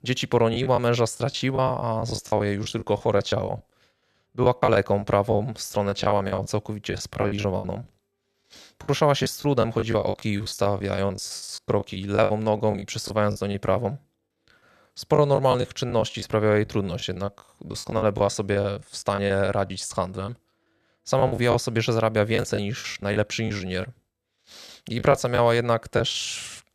Dzieci poroniła, męża straciła, a zostało jej już tylko chore ciało. Była kaleką, prawą stronę ciała miała całkowicie sparaliżowaną. Poruszała się z trudem, chodziła o kij, ustawiając kroki lewą nogą i przesuwając do niej prawą. Sporo normalnych czynności sprawiała jej trudność, jednak doskonale była sobie w stanie radzić z handlem. Sama mówiła o sobie, że zarabia więcej niż najlepszy inżynier. Jej praca miała jednak też,